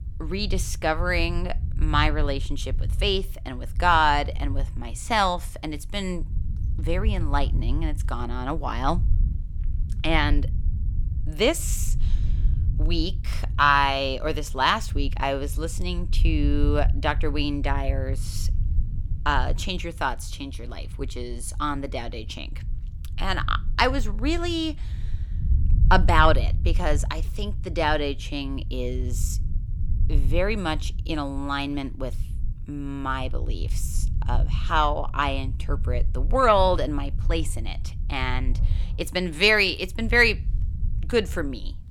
rediscovering my relationship with faith and with God and with myself and it's been very enlightening and it's gone on a while. And this week I or this last week, I was listening to Dr. Wayne Dyer's uh Change Your Thoughts, Change Your Life, which is on the Dao Day Ching. And I, I was really about it because I think the Dao De Ching is very much in alignment with my beliefs of how I interpret the world and my place in it. And it's been very, it's been very good for me